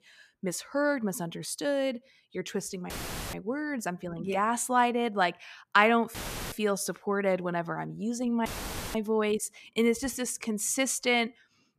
misheard misunderstood you're twisting my words i'm feeling gaslighted like i don't feel supported whenever i'm using my voice and it's just this consistent